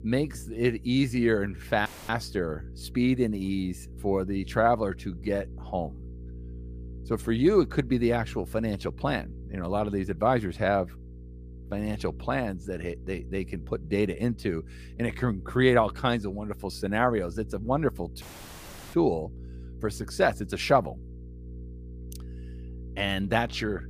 makes it easier and faster speed and ease for the traveler to get home so for you it could be the actual financial plan you know a lot of these advisors have financial plans that they, they, they can put data into and it can create all kinds of wonderful scenarios it's a wonderful tool for success it's a shovel and that's your